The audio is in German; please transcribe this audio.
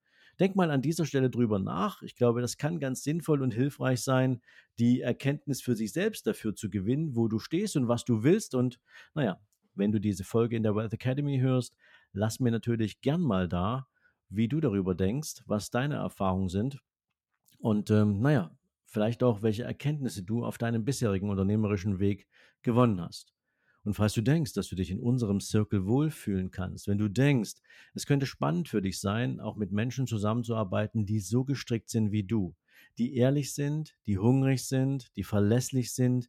Denk mal an dieser Stelle drüber nach. Ich glaube, das kann ganz sinnvoll und hilfreich sein, die Erkenntnis für sich selbst dafür zu gewinnen, wo du stehst und was du willst. Und naja, wenn du diese Folge in der Wealth Academy hörst, lass mir natürlich gern mal da, wie du darüber denkst, was deine Erfahrungen sind. Und ähm, naja, vielleicht auch, welche Erkenntnisse du auf deinem bisherigen unternehmerischen Weg gewonnen hast. Und falls du denkst, dass du dich in unserem Circle wohlfühlen kannst, wenn du denkst, es könnte spannend für dich sein, auch mit Menschen zusammenzuarbeiten, die so gestrickt sind wie du, die ehrlich sind, die hungrig sind, die verlässlich sind,